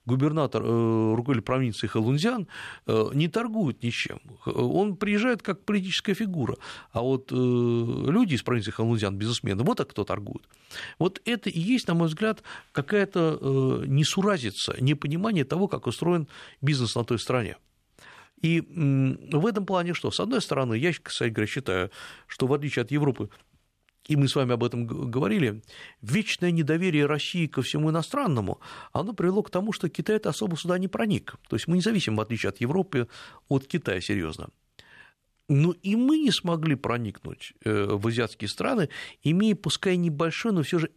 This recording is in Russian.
губернатор, руководитель провинции Холунзиан, не торгуют ничем. Он приезжает как политическая фигура. А вот люди из провинции Халунзян, бизнесмены, вот так кто торгует. Вот это и есть, на мой взгляд, какая-то несуразица, непонимание того, как устроен бизнес на той стороне. И в этом плане что? С одной стороны, я, кстати говоря, считаю, что в отличие от Европы, и мы с вами об этом говорили, вечное недоверие России ко всему иностранному, оно привело к тому, что Китай особо сюда не проник. То есть мы не зависим, в отличие от Европы, от Китая, серьезно. Но и мы не смогли проникнуть в азиатские страны, имея пускай небольшой, но все же